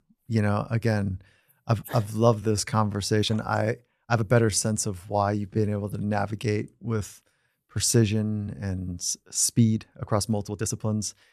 you know again i've i've loved this conversation i i have a better sense of why you've been able to navigate with precision and speed across multiple disciplines